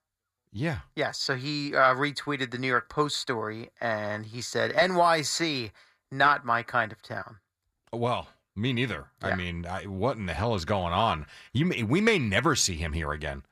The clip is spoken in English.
Yeah. Yes. So he uh, retweeted the New York Post story, and he said, "NYC, not my kind of town." Well, me neither. Yeah. I mean, I, what in the hell is going on? You may, we may never see him here again